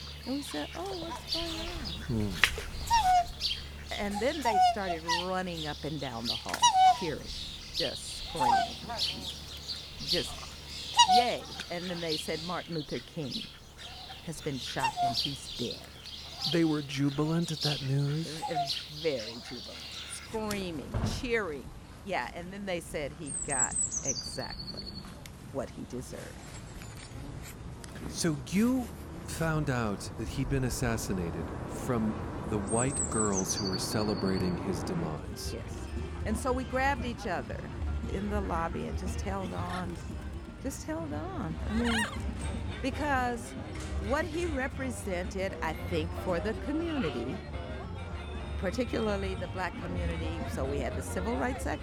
And we said, "Oh, what's going on?" Mm. And then they started running up and down the halls, cheering, just screaming, and just yay. And then they said, Martin Luther King has been shot and he's dead. They were jubilant at that news? Very jubilant, screaming, cheering. Yeah, and then they said he got exactly what he deserved. So you found out that he'd been assassinated from. The white girls who were celebrating his demise. Yes. And so we grabbed each other in the lobby and just held on. Just held on. I mean, because what he represented, I think, for the community, particularly the black community, so we had the Civil Rights